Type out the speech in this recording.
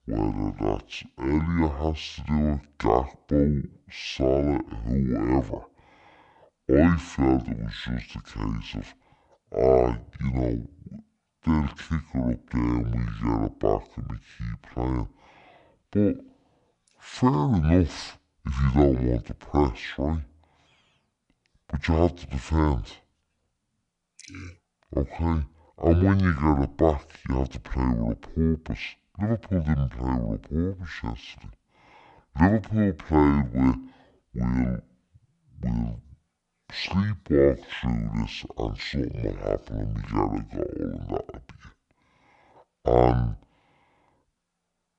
whether that's Elia has to do it, Gakbo, Salah, whoever, I felt it was just a case of, ah, uh, you know, they'll kick her up there and we'll get her back and we we'll keep playing. But fair enough if you don't want to press, right? But you have to defend. Yeah. Okay? And when you get it back, you have to play with a purpose. Liverpool didn't play with a purpose yesterday. Liverpool played with will We'll sleepwalk through this, and something will happen, and we get a goal, and that'll be it. And